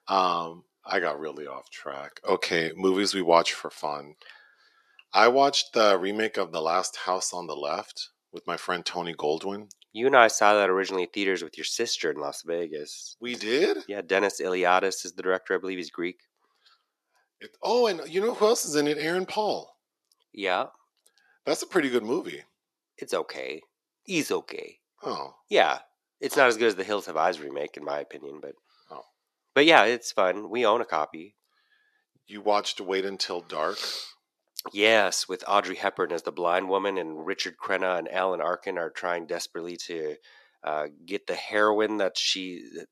Um, I got really off track. Okay, movies we watch for fun. I watched the remake of The Last House on the Left with my friend Tony Goldwyn. You and I saw that originally in theaters with your sister in Las Vegas. We did? Yeah, Dennis Iliadis is the director. I believe he's Greek. It, oh, and you know who else is in it? Aaron Paul. Yeah. That's a pretty good movie. It's okay. He's okay. Oh. Yeah. It's not as good as the Hills Have Eyes remake, in my opinion, but oh. but yeah, it's fun. We own a copy. You watched Wait Until Dark, yes, with Audrey Hepburn as the blind woman, and Richard Crenna and Alan Arkin are trying desperately to uh, get the heroin that she